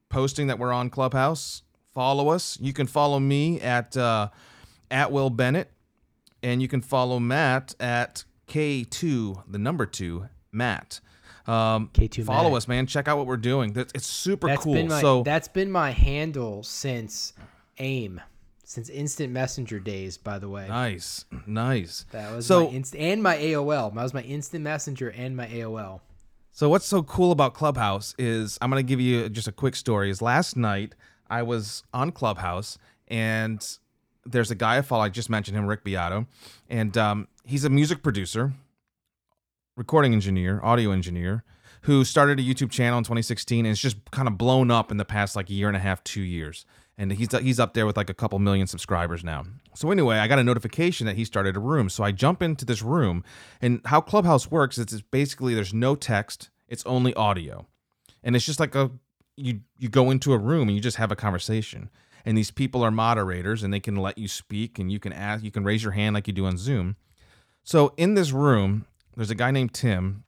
posting that we're on clubhouse follow us you can follow me at uh at will bennett and you can follow Matt at K two, the number two Matt. Um, K two, follow Matt. us, man. Check out what we're doing. It's super that's cool. Been my, so that's been my handle since Aim, since Instant Messenger days. By the way, nice, nice. That was so, my inst- and my AOL. That was my Instant Messenger and my AOL. So what's so cool about Clubhouse is I'm going to give you just a quick story. Is last night I was on Clubhouse and. There's a guy I follow, I just mentioned him, Rick Beato, and um, he's a music producer, recording engineer, audio engineer, who started a YouTube channel in 2016. And it's just kind of blown up in the past like a year and a half, two years. And he's, he's up there with like a couple million subscribers now. So, anyway, I got a notification that he started a room. So, I jump into this room, and how Clubhouse works is it's basically there's no text, it's only audio. And it's just like a you, you go into a room and you just have a conversation. And these people are moderators and they can let you speak and you can ask, you can raise your hand like you do on Zoom. So in this room, there's a guy named Tim.